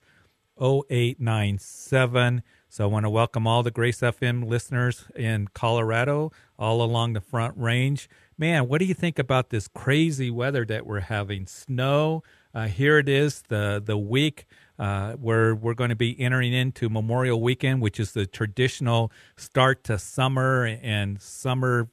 oh eight nine seven. so I want to welcome all the grace F m listeners in Colorado, all along the front range. Man, what do you think about this crazy weather that we're having snow uh, here it is the the week. Uh, we're, we're going to be entering into Memorial Weekend, which is the traditional start to summer and summer